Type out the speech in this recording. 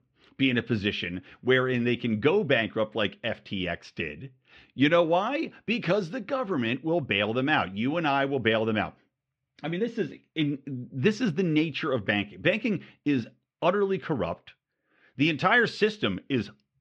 be in a position wherein they can go bankrupt like FTX did. You know why? Because the government will bail them out. You and I will bail them out. I mean this is in this is the nature of banking. Banking is utterly corrupt. The entire system is